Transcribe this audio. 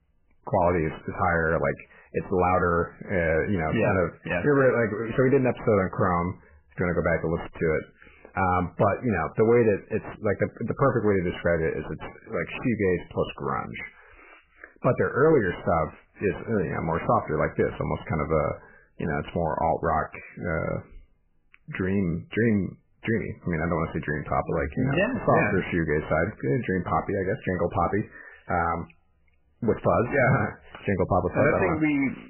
quality is, is higher like it's louder uh you know yeah, kind of yeah remember, like so we did an episode on chrome if you want to go back and listen to it um, but you know the way that it's like the the perfect way to describe it is it's like shoegaze plus grunge but their earlier stuff is you know more softer like this almost kind of a you know it's more alt rock uh, dream dream dreamy i mean i don't want to say dream pop but like you know yeah, the softer yeah. shoegaze side dream poppy i guess jangle poppy um with fuzz yeah jangle pop with fuzz and i think we